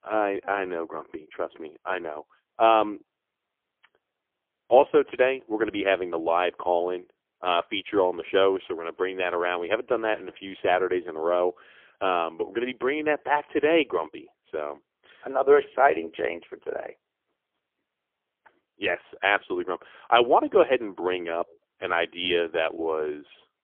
I I know grumpy trust me I know um also today we're going to be having the live calling uh, feature on the show so we're going to bring that around we haven't done that in a few saturdays in a row um, but we're going to be bringing that back today grumpy so another which, exciting change for today yes absolutely Grumpy. i want to go ahead and bring up an idea that was